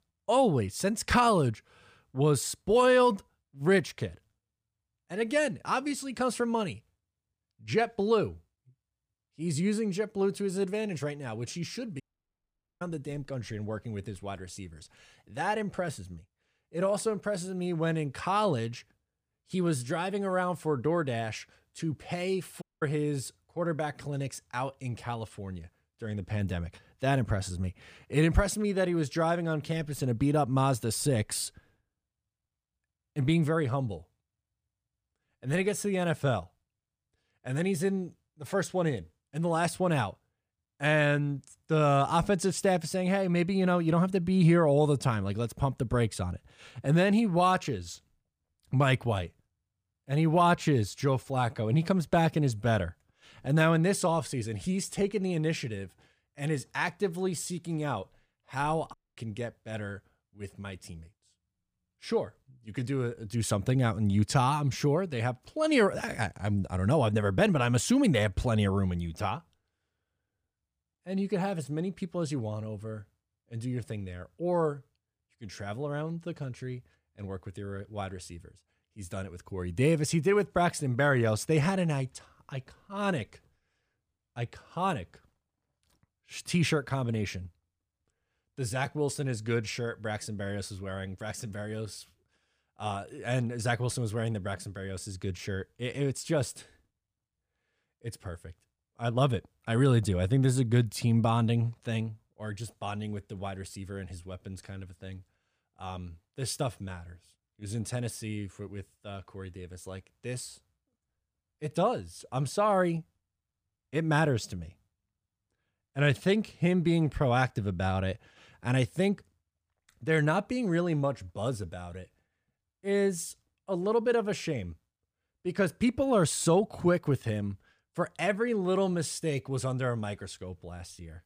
always since college. Was spoiled rich kid. And again, obviously comes from money. JetBlue. He's using Jet Blue to his advantage right now, which he should be, around the damn country and working with his wide receivers. That impresses me. It also impresses me when in college he was driving around for DoorDash to pay for his quarterback clinics out in California during the pandemic. That impresses me. It impressed me that he was driving on campus in a beat up Mazda 6. And being very humble. And then he gets to the NFL. And then he's in the first one in and the last one out. And the offensive staff is saying, hey, maybe, you know, you don't have to be here all the time. Like, let's pump the brakes on it. And then he watches Mike White and he watches Joe Flacco and he comes back and is better. And now in this offseason, he's taken the initiative and is actively seeking out how can get better with my teammates. Sure, you could do, a, do something out in Utah, I'm sure. They have plenty of I, I, I'm, I don't know, I've never been, but I'm assuming they have plenty of room in Utah. And you could have as many people as you want over and do your thing there. Or you could travel around the country and work with your wide receivers. He's done it with Corey Davis. He did it with Braxton Barrios. They had an iconic iconic T-shirt combination. The Zach Wilson is good shirt Braxton Barrios was wearing. Braxton Barrios, uh, and Zach Wilson was wearing the Braxton Barrios is good shirt. It, it's just, it's perfect. I love it. I really do. I think this is a good team bonding thing or just bonding with the wide receiver and his weapons kind of a thing. Um, this stuff matters. He was in Tennessee for, with uh, Corey Davis. Like this, it does. I'm sorry. It matters to me. And I think him being proactive about it. And I think there not being really much buzz about it is a little bit of a shame because people are so quick with him for every little mistake was under a microscope last year.